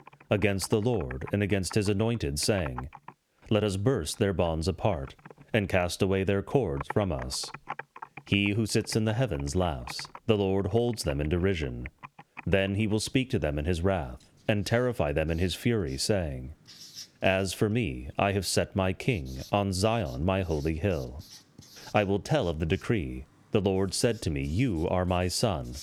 against the lord and against his anointed saying let us burst their bonds apart and cast away their cords from us. he who sits in the heavens laughs the lord holds them in derision then he will speak to them in his wrath and terrify them in his fury saying as for me i have set my king on zion my holy hill i will tell of the decree the lord said to me you are my son